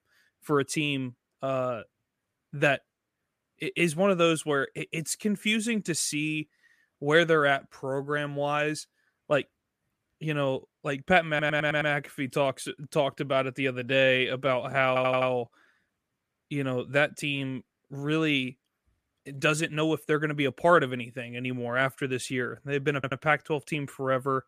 for a team uh that is one of those where it's confusing to see where they're at program-wise like you know like pat mcafee talks talked about it the other day about how you know that team really doesn't know if they're going to be a part of anything anymore after this year they've been a pac-12 team forever